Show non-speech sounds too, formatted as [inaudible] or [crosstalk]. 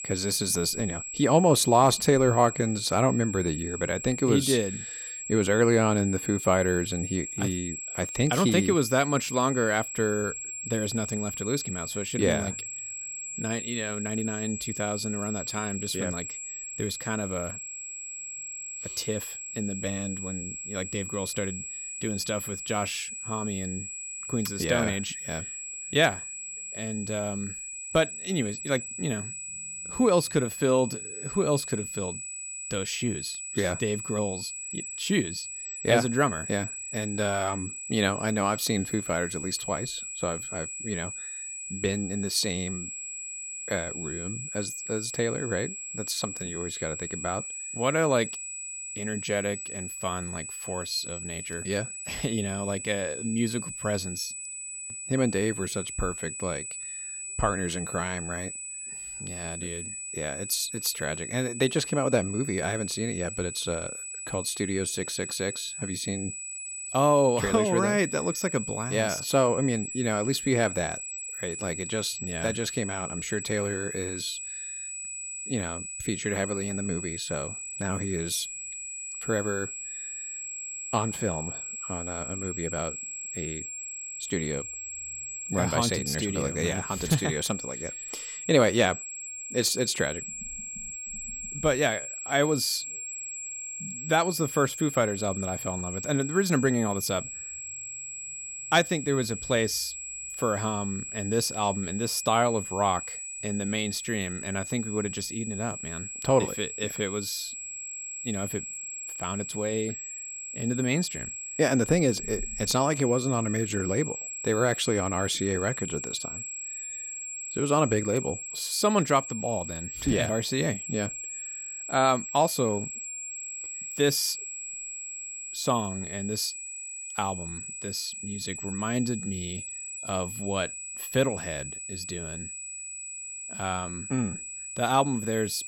this is this you know he almost lost Taylor Hawkins. I don't remember the year, but I think it was. He did. It was early on in the Foo Fighters, and he he. I, th- I think I don't he, think it was that much longer after "There Is Nothing Left to Lose" came out, so it should yeah. be like nine you know 99 2000 around that time just when yeah. like there was kind of a a tiff in the band when you know, like Dave Grohl started doing stuff with Josh Homme and Queens of the Stone yeah. Age yeah yeah and um but anyways like you know who else could have filled who else could have filled those shoes Yeah. Dave Grohl's shoes yeah. as a drummer yeah and um you know I know I've seen Foo Fighters at least twice so I've I've you know been in the same uh, room as as taylor right that's something you always got to think about what a like energetic and fun like force of nature yeah [laughs] you know like a musical presence him and dave were such perfect like partners in crime right yeah dude yeah it's it's tragic and they just came out with that movie i haven't seen it yet but it's uh called studio 666 have you seen oh, oh for right that? that looks like a blast yeah so i mean you know at least we have that Right, like it just yeah. that just came out. I'm sure Taylor is, you know, featured heavily in the movie. So now he is forever on film on a, a movie about a studio run a by Satan or something studio, like that. Man. Yeah, haunted studio, something [laughs] like that. Anyway, yeah, it's it's tragic. But yeah, I was that was the first Foo Fighters album that I fell in love with, and the reason I'm bringing all this up, I think there was a place for hum and this album and this style of rock in the mainstream and i think we would have just eaten it up man totally if, it, if yeah. it was you know if it found its way into the mainstream yeah and the thing is it, it's not like it wasn't on a major label they were actually on rca records at this time so it was on a big label someone dropped the ball then yeah at rca yeah um, also this song and this album this music reminded me of what Fiddlehead is doing, um, mm. the album of theirs,